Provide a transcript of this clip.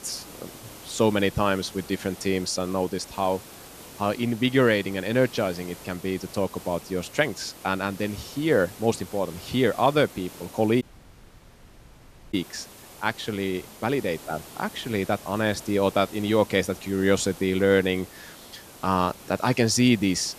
um, so many times with different teams, and noticed how how invigorating and energizing it can be to talk about your strengths, and and then here most important, hear other people, colleagues, actually mm-hmm. validate that. Actually, that honesty or that, in your case, that curiosity, learning. Uh, that i can see this